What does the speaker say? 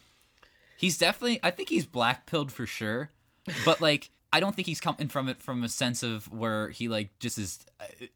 He's definitely. I think he's blackpilled for sure. But like, I don't think he's coming from it from a sense of where he like just is